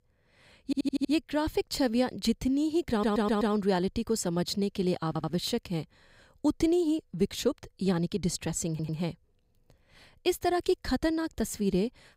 ये ग्राफिक छवियाँ जितनी ही ground reality को समझने के लिए आवश्यक हैं उतनी ही विक्षुप्त यानी कि डिस्ट्रेसिंग हैं इस तरह की खतरनाक तस्वीरें